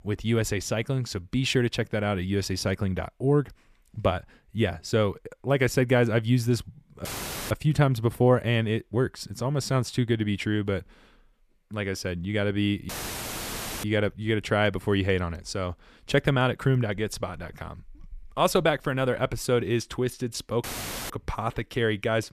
with USA Cycling, so be sure to check that out at usacycling.org. But, yeah, so like I said, guys, I've used this a few times before, and it works. It almost sounds too good to be true, but like i said you gotta be you gotta you gotta try it before you hate on it so check them out at crew.getspot.com also back for another episode is twisted spoke apothecary guys